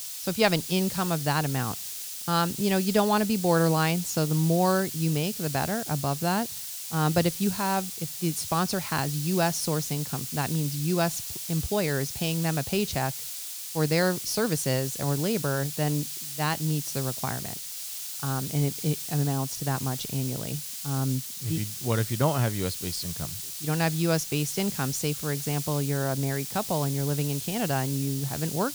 so if you have an income of that amount, um, you know, you don't want to be borderline. so the more you make, the better above that. Um, but if you have, if the sponsor has u.s. source income, that means u.s. P- employers paying them a paycheck for their services or labor, then that meets the requirement. Um, and it, it amounts to that much annually. Um, and if the, you, what if you don't have u.s.-based income? if you don't have u.s.-based income, say, for example, you're a married couple and you're living in canada and you haven't